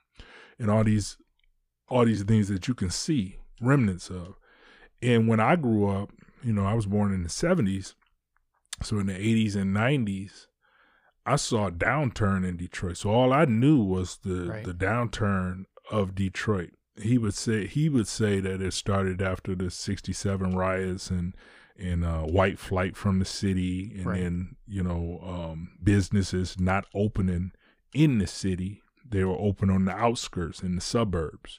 and all these all these things that you can see remnants of and when I grew up, you know I was born in the seventies, so in the eighties and nineties. I saw a downturn in Detroit. So all I knew was the, right. the downturn of Detroit. He would say he would say that it started after the sixty seven riots and and uh, white flight from the city and right. then, you know, um, businesses not opening in the city. They were open on the outskirts in the suburbs